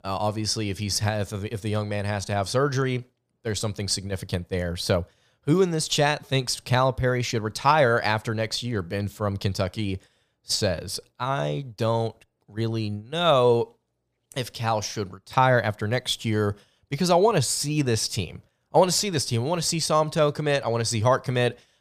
Uh, obviously, if he's had, if, if the young man has to have surgery, there's something significant there. So, who in this chat thinks Cal Perry should retire after next year? Ben from Kentucky says, I don't really know if Cal should retire after next year. Because I want to see this team, I want to see this team. I want to see Somto commit. I want to see Hart commit.